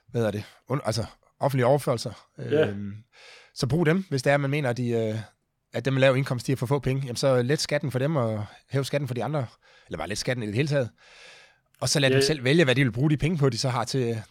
hvad er det? Und- altså, offentlige overførelser. Yeah. Øhm, så brug dem. Hvis det er, man mener, at, de, øh, at dem med laver indkomst, de for få penge, Jamen, så let skatten for dem og hæv skatten for de andre. Eller bare let skatten i det hele taget. Og så lad yeah. dem selv vælge, hvad de vil bruge de penge på, de så har til